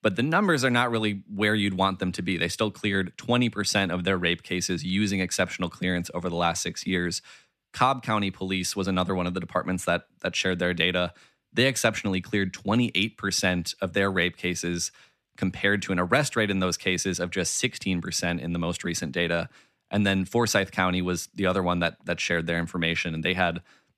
But the numbers are not really where you'd want them to be. They still cleared 20% of their rape cases using exceptional clearance over the last six years. Cobb County Police was another one of the departments that, that shared their data. They exceptionally cleared 28% of their rape cases compared to an arrest rate in those cases of just 16% in the most recent data. And then Forsyth County was the other one that that shared their information. And they had